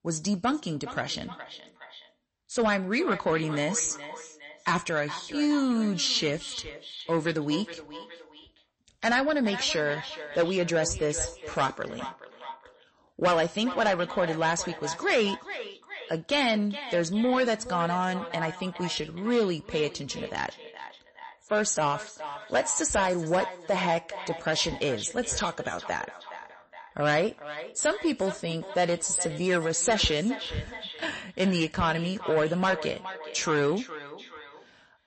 was Debunking Depression. So I'm re recording this after a huge shift over the week. And I want to make sure that we address this properly. While I think what I recorded last week was great, again, there's more that's gone on, and I think we should really pay attention to that. First off, let's decide what the heck depression is. Let's talk about that. All right. Some people think that it's a severe recession in the economy or the market. True.